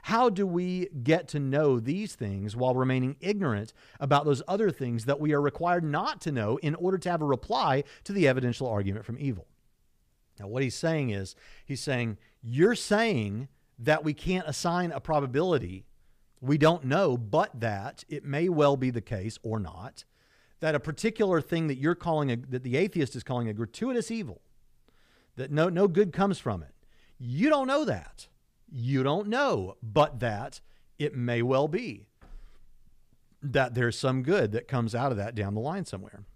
How do we get to know these things while remaining ignorant about those other things that we are required not to know in order to have a reply to the evidential argument from evil? Now, what he's saying is, he's saying you're saying that we can't assign a probability. We don't know, but that it may well be the case or not that a particular thing that you're calling a, that the atheist is calling a gratuitous evil, that no no good comes from it. You don't know that. You don't know, but that it may well be that there's some good that comes out of that down the line somewhere.